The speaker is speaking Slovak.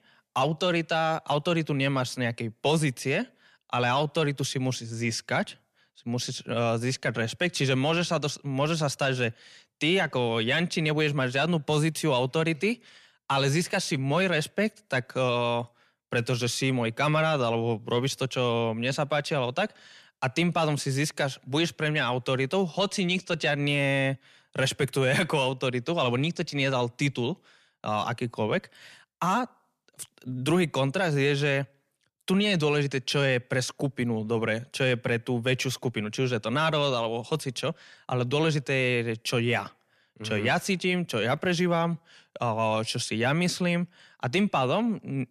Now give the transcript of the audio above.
Autorita, autoritu nemáš z nejakej pozície, ale autoritu si musíš získať. Musíš získať respekt, čiže môže sa, to, môže sa stať, že ty ako Janči nebudeš mať žiadnu pozíciu autority, ale získaš si môj respekt, tak uh, pretože si môj kamarát, alebo robíš to, čo mne sa páči, alebo tak a tým pádom si získaš, budeš pre mňa autoritou, hoci nikto ťa nie rešpektuje ako autoritu, alebo nikto ti nedal titul uh, akýkoľvek a Druhý kontrast je, že tu nie je dôležité, čo je pre skupinu, dobre, čo je pre tú väčšiu skupinu, či už je to národ alebo hoci čo, ale dôležité je čo ja, čo mm-hmm. ja cítim, čo ja prežívam, čo si ja myslím. A tým pádom